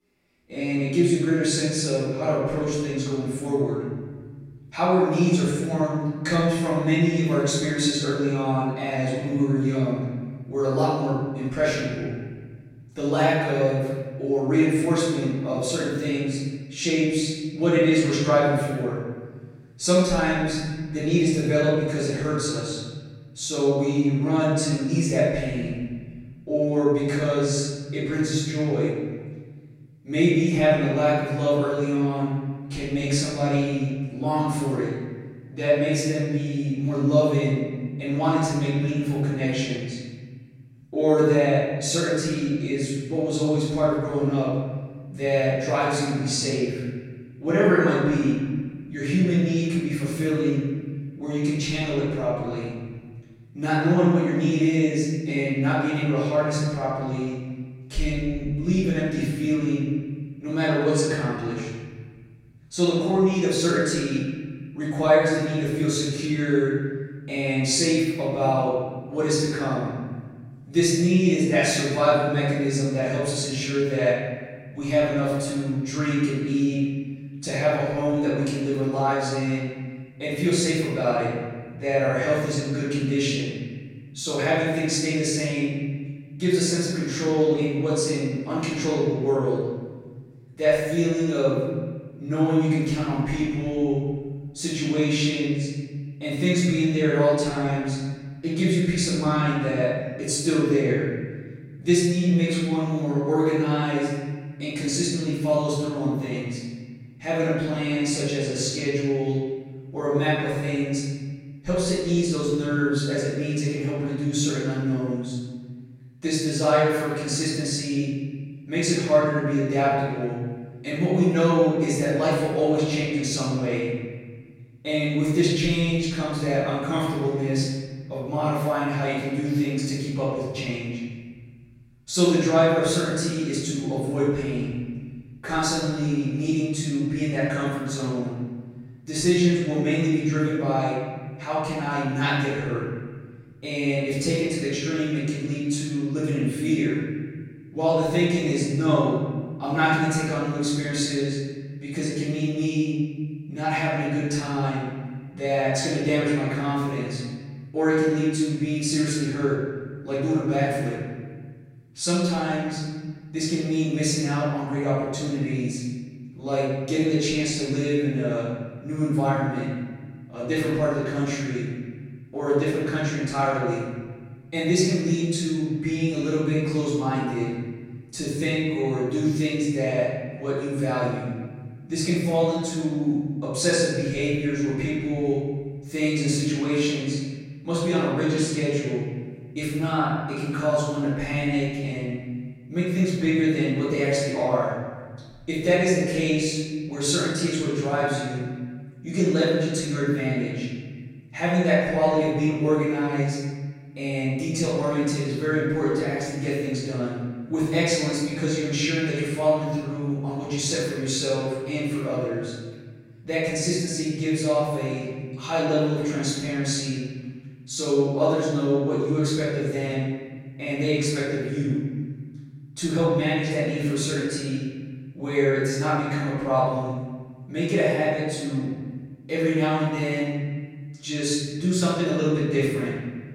and it gives you a greater sense of how to approach things going forward. How our needs are formed comes from many of our experiences early on, as when we were young, we're a lot more impressionable. The lack of or reinforcement of certain things. Shapes what it is we're striving for. Sometimes the need is developed because it hurts us. So we run to ease that pain or because it brings us joy. Maybe having a lack of love early on can make somebody long for it. That makes them be more loving and wanting to make meaningful connections. Or that certainty is what was always part of growing up. That drives you to be safe. Whatever it might be, your human need can be fulfilling where you can channel it properly. Not knowing what your need is and not being able to harness it properly can leave an empty feeling no matter what's accomplished. So, the core need of certainty requires the need to feel secure and safe about what is to come. This need is that survival mechanism that helps us ensure that. We have enough to drink and eat, to have a home that we can live our lives in and feel safe about it, that our health is in good condition. So, having things stay the same gives a sense of control in what's an uncontrollable world. That feeling of knowing you can count on people, situations, and things being there at all times, it gives you peace of mind that it's still there. This need makes one more organized. And consistently follows through on things. Having a plan, such as a schedule or a map of things, helps to ease those nerves as it means it can help reduce certain unknowns. This desire for consistency makes it harder to be adaptable. And what we know is that life will always change in some way. And with this change comes that uncomfortableness of modifying how you can do things to keep up with change. So, the driver of certainty is to avoid pain, constantly needing to be in that comfort zone. Decisions will mainly be driven by how can I not get hurt? And if taken to the extreme, it could lead to living in fear. While the thinking is no, I'm not going to take on new experiences because it can mean me not having a good time that's going to damage my confidence, or it can lead to being seriously hurt, like doing a backflip. Sometimes this can mean missing out on great opportunities like getting the chance to live in a new environment a different part of the country or a different country entirely and this can lead to being a little bit closed-minded to think or do things that what you value this can fall into obsessive behaviors where people things and situations must be on a rigid schedule if not, it can cause one to panic and make things bigger than what they actually are. If that is the case where certainty is what drives you, you can leverage it to your advantage. Having that quality of being organized and detail oriented is very important to actually get things done with excellence because you're ensuring that you're following through on what you set for yourself and for others. That consistency gives off a high level of transparency. So, others know what you expect of them and they expect of you. To help manage that need for certainty where it does not become a problem, make it a habit to every now and then just do something a little bit different.